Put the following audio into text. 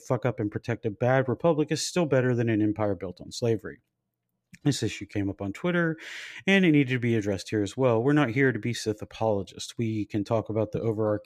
fuck up and protect a bad republic is still better than an empire built on slavery. This issue came up on Twitter, and it needed to be addressed here as well. We're not here to be Sith apologists. We can talk about the